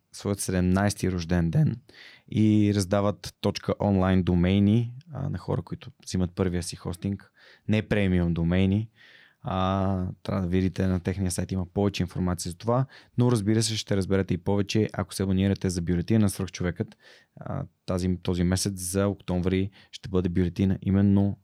своят 17-ти рожден ден и раздават точка онлайн домейни а, на хора, които взимат първия си хостинг. Не премиум домейни. А, трябва да видите на техния сайт има повече информация за това, но разбира се ще разберете и повече, ако се абонирате за бюлетина на срок Човекът, а, тази, този месец за октомври ще бъде бюлетина именно